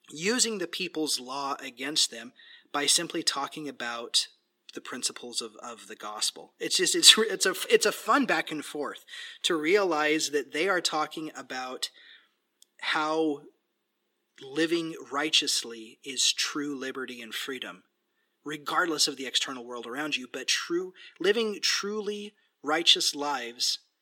using the people's law against them by simply talking about the principles of, of the gospel. It's just it's it's a, it's a fun back and forth to realize that they are talking about how living righteously is true liberty and freedom, regardless of the external world around you, but true living truly righteous lives